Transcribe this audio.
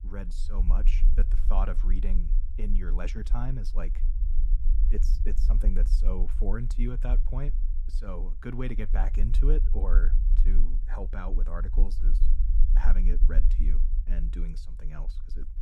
read so much that the thought of reading in your leisure time is like, it's it's something that's so foreign to you at that point. So a good way to get back into it or to help out with articles is having it read to you and doing something else because it,